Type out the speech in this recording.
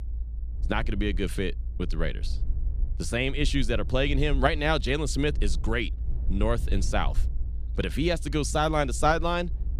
it's not going to be a good fit with the raiders the same issues that are plaguing him right now jalen smith is great north and south but if he has to go sideline to sideline